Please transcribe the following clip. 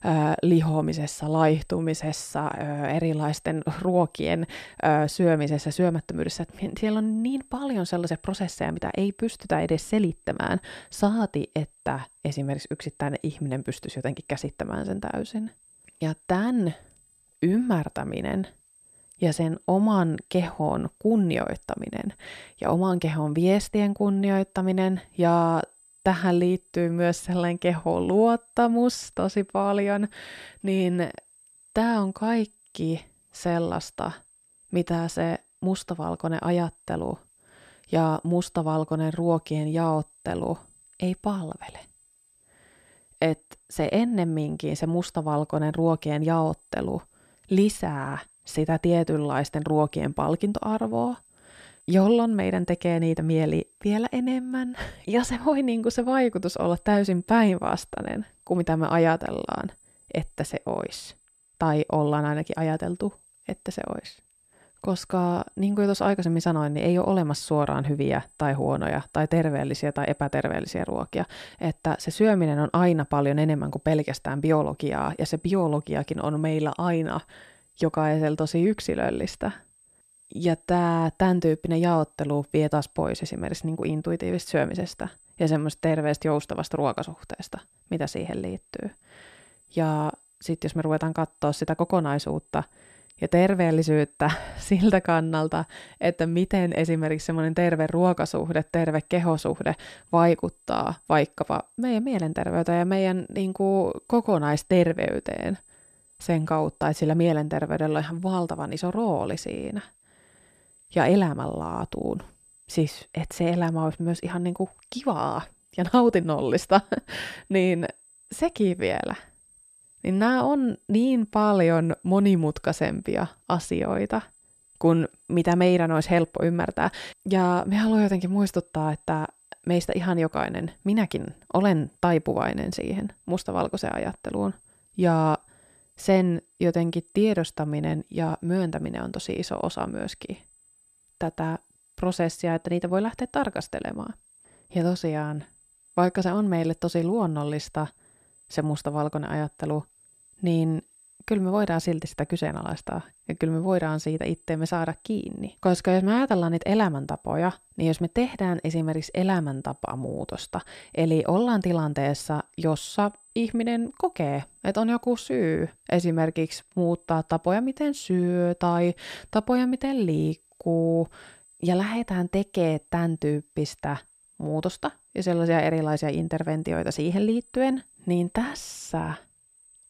äh, lihoamisessa, laihtumisessa, äh, erilaisten ruokien äh, syömisessä, syömättömyydessä. Että siellä on niin paljon sellaisia prosesseja, mitä ei pystytä edes selittämään, saati, että esimerkiksi yksittäinen ihminen pystyisi jotenkin käsittämään sen täysin. Ja tämän ymmärtäminen ja sen oman kehon kunnioittaminen ja oman kehon viestien kunnioittaminen ja tähän liittyy myös sellainen kehon luottamus tosi paljon, niin tämä on kaikki sellaista, mitä se mustavalkoinen ajattelu ja mustavalkoinen ruokien jaottelu ei palvele. Että se ennemminkin se mustavalkoinen ruokien jaottelu lisää sitä tietynlaisten ruokien palkintoarvoa, jolloin meidän tekee niitä mieli vielä enemmän. Ja se voi niin se vaikutus olla täysin päinvastainen kuin mitä me ajatellaan, että se olisi. Tai ollaan ainakin ajateltu, että se olisi. Koska niin kuin tuossa aikaisemmin sanoin, niin ei ole olemassa suoraan hyviä tai huonoja tai terveellisiä tai epäterveellisiä ruokia. Että se syöminen on aina paljon enemmän kuin pelkästään biologiaa. Ja se biologiakin on meillä aina jokaisella tosi yksilöllistä. Ja tämä, tämän tyyppinen jaottelu vie taas pois esimerkiksi niin kuin syömisestä ja semmoista terveestä joustavasta ruokasuhteesta, mitä siihen liittyy. Ja sitten jos me ruvetaan katsoa sitä kokonaisuutta, ja terveellisyyttä siltä kannalta, että miten esimerkiksi semmoinen terve ruokasuhde, terve kehosuhde vaikuttaa vaikkapa meidän mielenterveyteen ja meidän niin kuin, kokonaisterveyteen. Sen kautta että sillä mielenterveydellä on ihan valtavan iso rooli siinä. Ja elämänlaatuun. Siis, että se elämä olisi myös ihan niin kuin, kivaa ja nautinnollista. niin sekin vielä. Niin nämä on niin paljon monimutkaisempia asioita kuin mitä meidän olisi helppo ymmärtää. Ja me haluamme jotenkin muistuttaa, että meistä ihan jokainen, minäkin olen taipuvainen siihen mustavalkoiseen ajatteluun. Ja sen jotenkin tiedostaminen ja myöntäminen on tosi iso osa myöskin tätä prosessia, että niitä voi lähteä tarkastelemaan. Ja tosiaan, vaikka se on meille tosi luonnollista, se mustavalkoinen ajattelu, niin kyllä me voidaan silti sitä kyseenalaistaa. Ja kyllä me voidaan siitä itteemme saada kiinni. Koska jos me ajatellaan niitä elämäntapoja, niin jos me tehdään esimerkiksi elämäntapamuutosta, eli ollaan tilanteessa, jossa ihminen kokee, että on joku syy esimerkiksi muuttaa tapoja, miten syö, tai tapoja, miten liikkuu, ja lähdetään tekemään tämän tyyppistä muutosta ja sellaisia erilaisia interventioita siihen liittyen, niin tässä